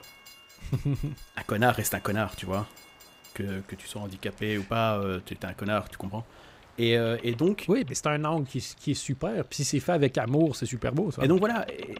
un connard reste un connard, tu vois. Que, que tu sois handicapé ou pas, euh, tu étais un connard, tu comprends. Et, euh, et donc. Oui, mais c'est un angle qui, qui est super. Puis si c'est fait avec amour, c'est super beau, ça. Et donc voilà,